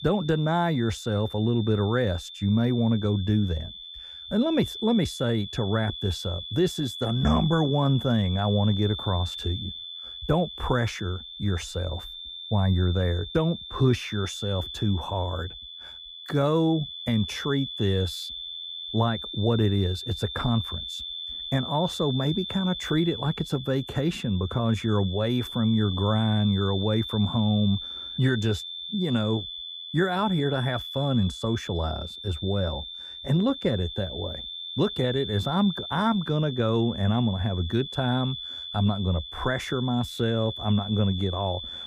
Don't deny yourself a little bit of rest. You may want to go do that. And let me, let me say to wrap this up, this is the number one thing I want to get across to you. Don't pressure yourself while you're there. Don't push yourself too hard. Go and treat this like what it is. It's a conference and also maybe kind of treat it like it's a vacation because you're away from your grind. You're away from home. You're just, you know, you're out here to have fun and socialize as well, and look at it that way. Look at it as I'm. I'm gonna go, and I'm gonna have a good time. I'm not gonna pressure myself. I'm not gonna get all.